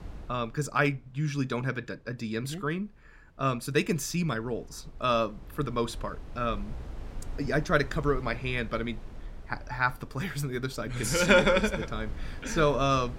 because um, I usually don't have a, D- a DM screen um, so they can see my rolls uh, for the most part um, I try to cover it with my hand but I mean half the players on the other side can see the time so um